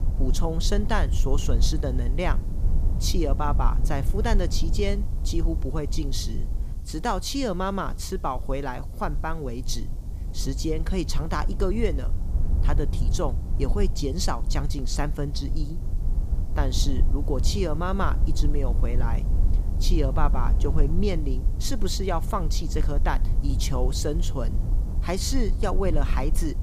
补充生蛋所损失的能量。妻儿爸爸在孵蛋的期间几乎不会进食，直到妻儿妈妈吃饱回来换班为止，时间可以长达一个月呢。他的体重也会减少将近三分之一。但是如果妻儿妈妈一直没有回来，妻儿爸爸就会面临是不是要放弃这颗蛋以求生存。还是要为了孩子